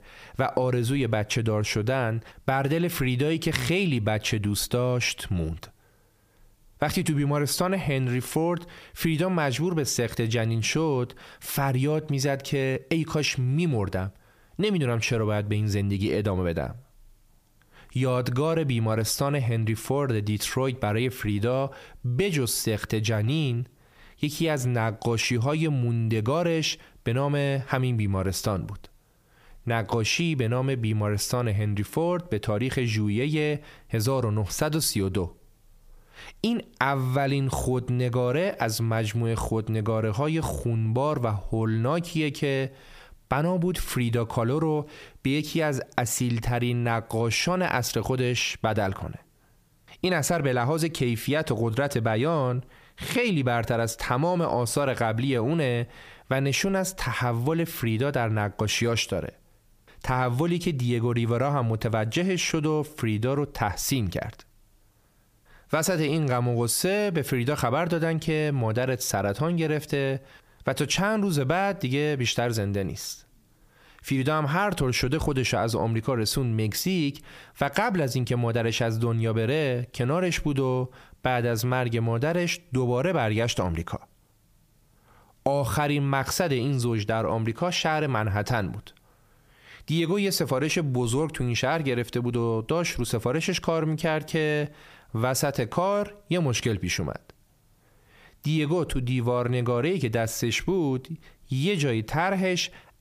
و آرزوی بچه دار شدن بر دل فریدایی که خیلی بچه دوست داشت موند وقتی تو بیمارستان هنری فورد فریدا مجبور به سخت جنین شد فریاد میزد که ای کاش میمردم نمیدونم چرا باید به این زندگی ادامه بدم. یادگار بیمارستان هنری فورد دیترویت برای فریدا به سخت جنین یکی از نقاشی های موندگارش به نام همین بیمارستان بود. نقاشی به نام بیمارستان هنری فورد به تاریخ جویه 1932. این اولین خودنگاره از مجموعه خودنگاره های خونبار و هلناکیه که بنا بود فریدا کالو رو به یکی از اصیل ترین نقاشان اثر خودش بدل کنه این اثر به لحاظ کیفیت و قدرت بیان خیلی برتر از تمام آثار قبلی اونه و نشون از تحول فریدا در نقاشیاش داره تحولی که دیگو هم متوجه شد و فریدا رو تحسین کرد وسط این غم و غصه به فریدا خبر دادن که مادرت سرطان گرفته و تا چند روز بعد دیگه بیشتر زنده نیست. فریدام هم هر طور شده خودش از آمریکا رسون مکزیک و قبل از اینکه مادرش از دنیا بره کنارش بود و بعد از مرگ مادرش دوباره برگشت آمریکا. آخرین مقصد این زوج در آمریکا شهر منهتن بود. دیگو یه سفارش بزرگ تو این شهر گرفته بود و داشت رو سفارشش کار میکرد که وسط کار یه مشکل پیش اومد. دیگو تو دیوار نگاره که دستش بود یه جای طرحش